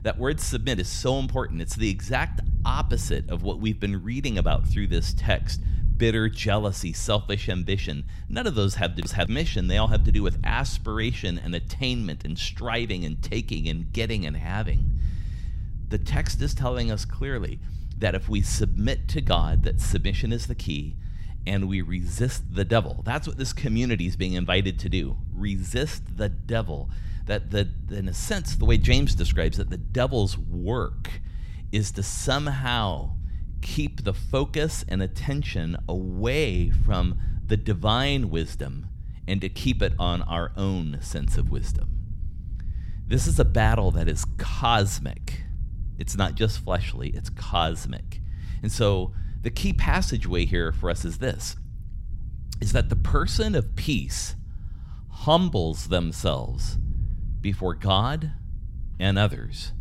That word submit is so important. It's the exact opposite of what we've been reading about through this text. Bitter jealousy, selfish ambition. None of those have to do mission. They all have to do with aspiration and attainment and striving and taking and getting and having. The text is telling us clearly that if we submit to God, that submission is the key and we resist the devil. That's what this community is being invited to do resist the devil. That, the, in a sense, the way James describes it, the devil's work is to somehow keep the focus and attention away from the divine wisdom and to keep it on our own sense of wisdom. this is a battle that is cosmic. it's not just fleshly, it's cosmic. and so the key passageway here for us is this, is that the person of peace humbles themselves before god and others.